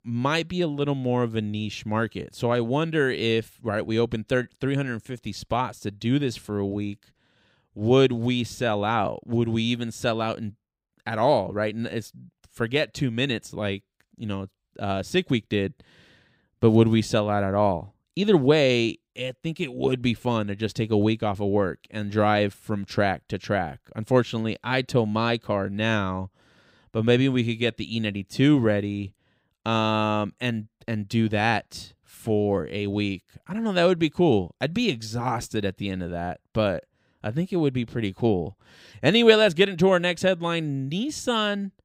might be a little more of a niche market so i wonder if right we open 30, 350 spots to do this for a week would we sell out would we even sell out in, at all right and it's forget 2 minutes like you know uh, sick week did but would we sell out at all Either way, I think it would be fun to just take a week off of work and drive from track to track. Unfortunately, I tow my car now, but maybe we could get the E92 ready um, and, and do that for a week. I don't know. That would be cool. I'd be exhausted at the end of that, but I think it would be pretty cool. Anyway, let's get into our next headline Nissan